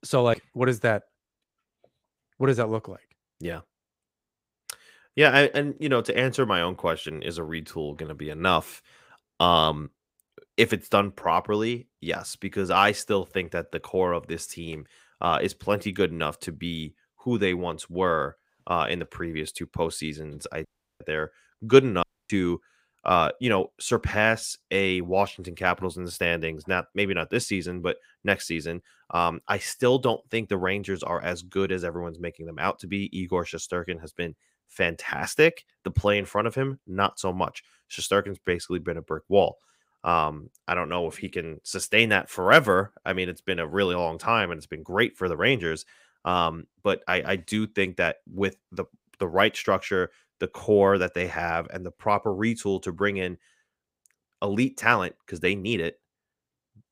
so like what is that what does that look like yeah yeah I, and you know to answer my own question is a retool going to be enough um if it's done properly yes because I still think that the core of this team uh is plenty good enough to be who they once were uh in the previous two post I that they're good enough to uh, you know, surpass a Washington Capitals in the standings, not maybe not this season, but next season. Um, I still don't think the Rangers are as good as everyone's making them out to be. Igor Shasterkin has been fantastic. The play in front of him, not so much. Shasterkin's basically been a brick wall. Um, I don't know if he can sustain that forever. I mean, it's been a really long time and it's been great for the Rangers. Um, but I, I do think that with the the right structure, the core that they have and the proper retool to bring in elite talent because they need it